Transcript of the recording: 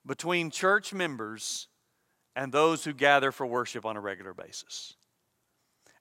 between church members? And those who gather for worship on a regular basis.